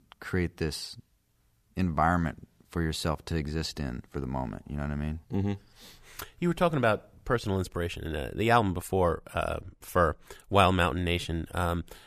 create this environment for yourself to exist in for the moment you know what i mean mm-hmm. you were talking about personal inspiration in the, the album before uh for wild mountain nation um